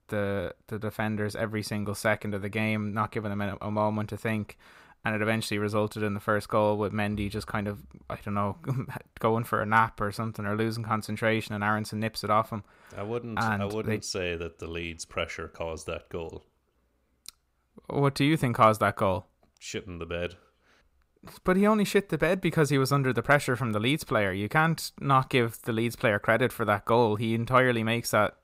the the defenders every single second of the game, not giving them a moment to think. And it eventually resulted in the first goal, with Mendy just kind of, I don't know, going for a nap or something, or losing concentration, and Aronson nips it off him. I wouldn't. And I wouldn't they, say that the Leeds pressure caused that goal. What do you think caused that goal? Shitting the bed. But he only shit the bed because he was under the pressure from the Leeds player. You can't not give the Leeds player credit for that goal. He entirely makes that